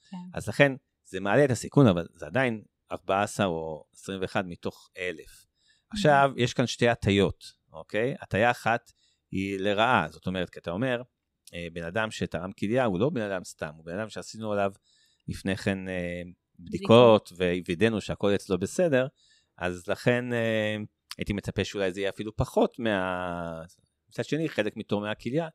אז לכן, זה מעלה את הסיכון, אבל זה עדיין 14 או 21 מתוך אלף. עכשיו, mm-hmm. יש כאן שתי הטיות, אוקיי? הטיה אחת היא לרעה. זאת אומרת, כי אתה אומר, בן אדם שתרם כליה הוא לא בן אדם סתם, הוא בן אדם שעשינו עליו לפני כן בדיקות, והבידאנו שהכל אצלו בסדר. אז לכן אה, הייתי מצפה שאולי זה יהיה אפילו פחות, מצד מה... שני חלק מתורמי הכליה